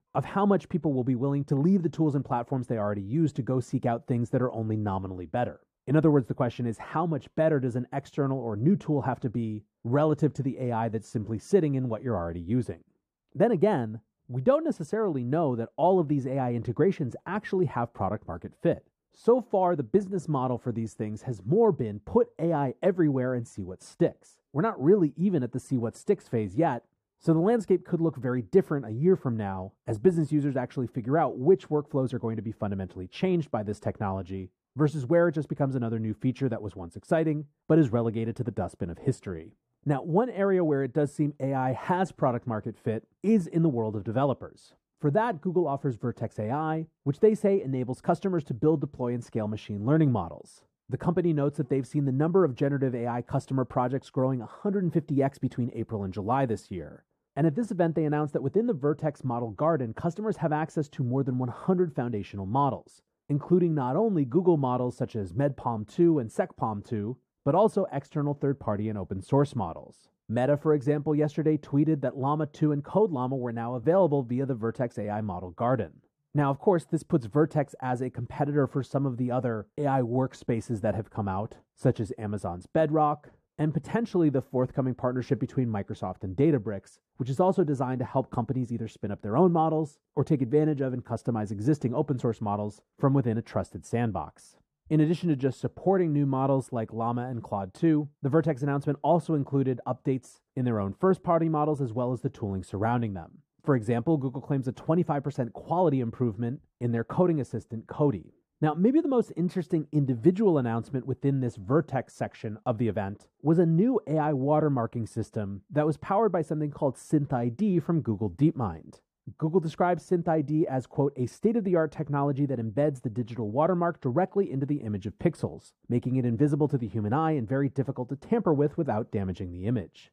of how much people will be willing to leave the tools and platforms they already use to go seek out things that are only nominally better. In other words, the question is how much better does an external or new tool have to be relative to the AI that's simply sitting in what you're already using? Then again, we don't necessarily know that all of these AI integrations actually have product market fit. So far, the business model for these things has more been put AI everywhere and see what sticks. We're not really even at the see what sticks phase yet, so the landscape could look very different a year from now as business users actually figure out which workflows are going to be fundamentally changed by this technology versus where it just becomes another new feature that was once exciting but is relegated to the dustbin of history. Now, one area where it does seem AI has product market fit is in the world of developers. For that, Google offers Vertex AI, which they say enables customers to build, deploy, and scale machine learning models. The company notes that they've seen the number of generative AI customer projects growing 150x between April and July this year. And at this event, they announced that within the Vertex model garden, customers have access to more than 100 foundational models, including not only Google models such as MedPalm 2 and SecPalm 2, but also external third-party and open-source models. Meta for example yesterday tweeted that Llama 2 and Code Llama were now available via the Vertex AI Model Garden. Now of course this puts Vertex as a competitor for some of the other AI workspaces that have come out such as Amazon's Bedrock and potentially the forthcoming partnership between Microsoft and Databricks which is also designed to help companies either spin up their own models or take advantage of and customize existing open source models from within a trusted sandbox. In addition to just supporting new models like Llama and Claude 2, the Vertex announcement also included updates in their own first-party models as well as the tooling surrounding them. For example, Google claims a 25% quality improvement in their coding assistant Cody. Now, maybe the most interesting individual announcement within this Vertex section of the event was a new AI watermarking system that was powered by something called SynthID from Google DeepMind. Google describes SynthID as "quote a state-of-the-art technology that embeds the digital watermark directly into the image of pixels, making it invisible to the human eye and very difficult to tamper with without damaging the image."